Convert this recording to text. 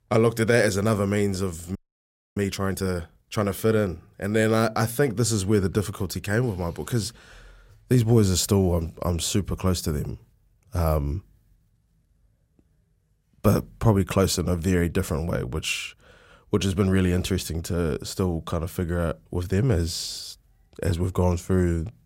I looked at that as another means of me trying to, trying to fit in, and then I, I think this is where the difficulty came with my book because these boys are still I'm I'm super close to them, um, but probably close in a very different way, which which has been really interesting to still kind of figure out with them as as we've gone through